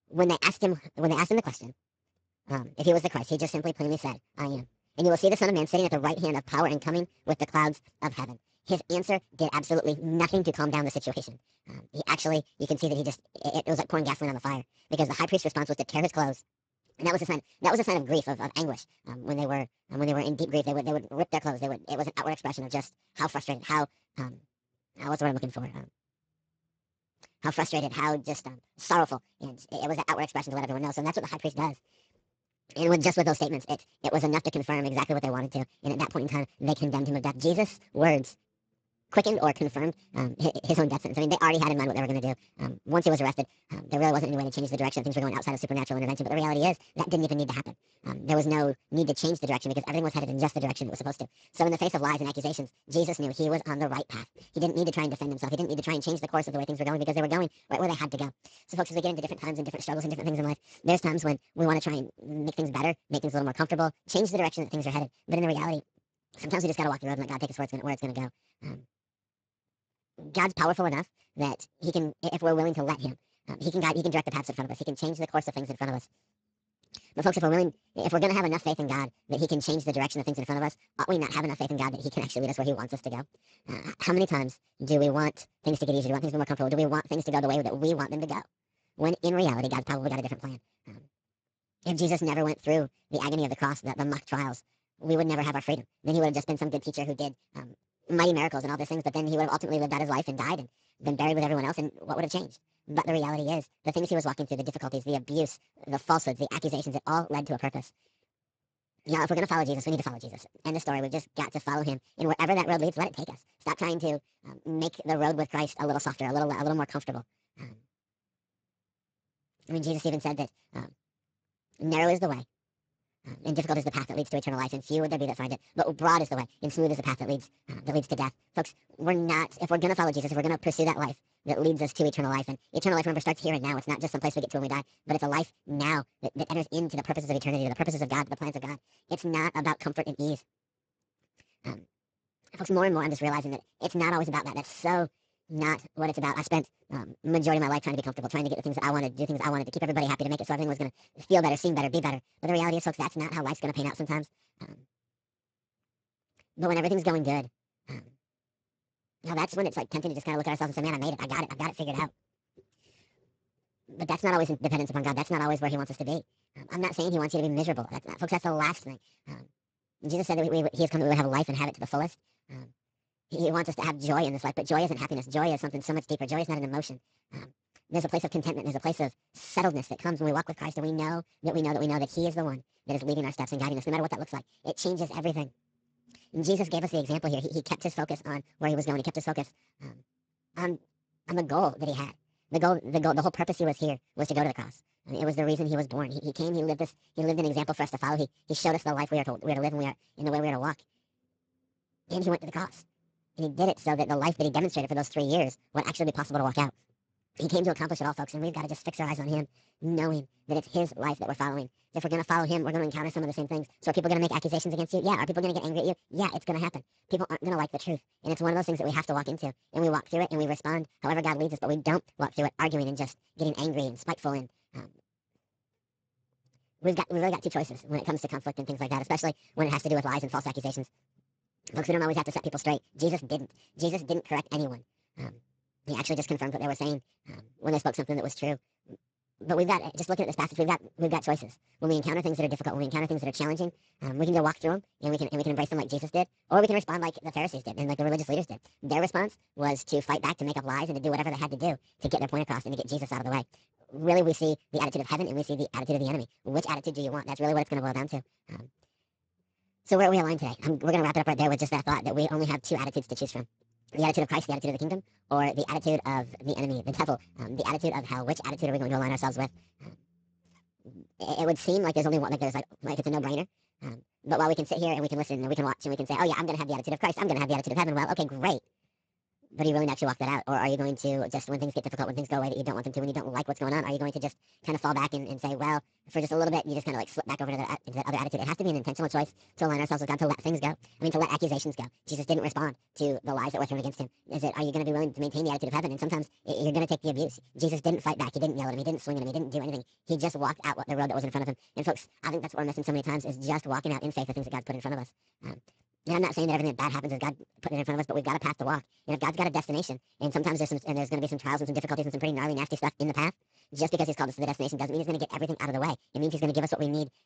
when they asked him when they asked him the question um if he was the christ he just simply plainly said i am and you will see the son of man sitting at the right hand of power and coming with the clouds of heaven his answer did absolutely nothing to calm down the situation um, he actually you can see that he just it, it was like pouring gasoline on the fire because the high priest's response was to tear his clothes and that was a sign that was a sign of grief, of of anguish. Um when they were um when they were in deep grief, they would they would rip their clothes. They would it was an outward expression of just how frustrated, how um oh, what's the word I'm looking for? Um how frustrated, how just um Sorrowful, and it was that outward expression to let everyone know. So, and that's what the high priest does. And with just with those statements, it it was enough to confirm exactly what they wanted to. And at that point in time, they condemned him of death. Jesus' words quickened or confirmed um, his own death sentence. I mean, they already had in mind what they were going to do um, once he was arrested. Um, there really wasn't any way to change the direction that things were going outside of supernatural intervention. But the reality is that didn't even need to happen. Um, there was no need to change the direction because everything was headed in just the direction it was supposed to. So in the face of lies and accusations, Jesus knew he was on the right path. He didn't need to try and defend himself. He didn't need to try and change the course of the way things were going because they were going right where they had to go. So folks, as we get into different times and different struggles and different things in life, there's times when we want to try and make things better, make things a little more comfortable, change the direction that things are headed. But in the reality, sometimes we just got to walk the road and let God take us where it's going to, where it's going to go. Um, God's powerful enough that he can, if we're willing to let him. Um, he can guide, he can direct the paths in front of us. He can change the course of things in front of us. But folks, if we're willing, if we're going to have enough faith in God that he can change the direction of things in front of us, ought we not have enough faith in God that he can actually lead us where he wants us to go? Uh, how many times do we want things to get easier? Do we want things to be more comfortable? Do we want things to go the way that we want them to go? When in reality, God's probably got a different plan. If Jesus never went through the agony of the cross, the, the mock trials, we would never have our freedom. Then he would have just been some good teacher who did um, mighty miracles and all these things, but then he would have ultimately lived out his life and died and been buried with everyone else. And what would have changed? But the reality is the things he was walking through, the difficulties, the abuse, the falsehoods, the accusations, it all led to a purpose. Y'all, you know, if we're going to follow Jesus, we need to follow Jesus. End of story. We've just got to follow him. And wherever that road leads, let it take us. Stop trying to um, make the road with Christ a little softer, a little, a little more comfortable. Um, I mean, Jesus even said that um, narrow is the way. Um, and difficult is the path that leads to eternal life and few would there be that find it but broad is the way and smooth is the path that leads, uh, that leads to death folks we're not if we're going to follow jesus if we're going to pursue that life that leads us to eternal life and eternal life remember starts here and now it's not just some place we get to when we die but it's a life now that, that enters into the purposes of eternity to the purposes of god to the plans of god it's not about comfort and ease um, folks, more and more, I'm just realizing that it's not always about that. That's so not what it's about. I spent, um, majority of my life trying to be comfortable, trying to get the things that I wanted, do things I wanted to keep everybody happy to make it so everything was going to feel better, seem better, be better. But the reality is, folks, that's not how life's going to paint out sometimes. Um, but when everything's going good, um, you oh, know, that's when it's like tempting to just kind of look at ourselves and say, man, I made it. I got it. I've got it figured out. But that's not always in dependence upon God. That's not always where he wants us to be. Um, I'm not saying he wants you to be miserable. That's not, folks, that's the last thing. Um, Jesus said that we, we he has come that we would have a life and have it to the fullest. Um, he wants us to have joy in this life but joy isn't happiness joy is something so much deeper joy is not an emotion um, there's a place of contentment there's a place of settledness that comes when we walk with christ and we know that we know that we know that he is the one that is leading our steps and guiding us no matter what that looks like it changes everything and jesus gave us the example here he, he kept his focus on where he was going he kept his focus um, on on the goal that he had the goal the goal the whole purpose he was here was to go to the cross. I mean it was the reason he was born he he came he lived us he lived an example for us to follow he he showed us the life we are told we are to live and we are in the way we are to walk and he went to the cross and he did it so that the life that he demonstrated for those three years would actually be possible to walk out. He came to accomplish it all, folks. And we've got to just fix our eyes on him, knowing that it's his life that we're following. So if we're going to follow him, we're going to encounter some of the same things. So, are people going to make accusations against you? Yeah. Are people going to get angry at you? Yeah, it's going to happen. People aren't going to like the truth. And it's one of those things that we have to walk into. And we walk through it and we respond however God leads us, but we don't walk through it arguing and just getting angry and spiteful and. Um, we've got we've really got two choices when it comes to conflict and things like that especially when it has to do with lies and false accusations folks we don't always have to set people straight jesus didn't jesus didn't correct anyone um he actually just confirmed what they were saying um when they spoke something that was true but we've got just looking at this passage we've got we've got choices when we encounter things that are difficult when we encounter things that are challenging um, we can either walk through them and we can and we can embrace them like jesus did or we can respond like the pharisees did and like the religious leaders did their response was to fight back to make up lies and to do whatever they had to do to get their point across and to get jesus out of the way really we see the attitude of heaven and we see the attitude of the enemy which attitude do you want that's really what it's going to boil down to um, so where are we aligned today i'm we're going to wrap it up right there with just that thought that we only have two attitudes to choose from the attitude of christ the attitude of the kingdom or the attitude of the enemy the devil um, the attitude of hell which attitude are we going to align ourselves with um, it, it would seem like there's only one like there's like like it's a no-brainer um but while we can sit here and we can listen and we can watch and we can say, "Oh yeah, I'm going to have the attitude of Christ, I'm going to have the attitude of heaven, well, okay, great, but are you willing to actually walk that out, or are you going to just when things get difficult, when things go away that you don't want them to, when you don't like what's going on, are you going to just kind of fall back and and say, Well, for just a little bit, you just kind of like slip back over to that into that other attitude? It has to be an intentional choice to align ourselves with God to let things go." I mean to let accusations go. Jesus didn't respond to the lies that were thrown against him. Is it? Are you going to be willing to maintain the attitude of heaven? And sometimes you're going to take the abuse. Jesus didn't fight back. He didn't yell at him. He didn't swing at him. He didn't do anything. He just walked out the road that was in front of him. And folks, I think that's what we're missing so many times: is just walking out in faith the things that God's put in front of us. Um, and I'm not saying that everything that bad happens is God. Putting it in front of us, but we've got a path to walk. And if God's got a destination, and sometimes there's some, and there's going to be some trials and some difficulties and some pretty gnarly, nasty stuff in the path, just because He's called us to the destination doesn't mean He's going to get everything out of the way. It means He's going to give us what we need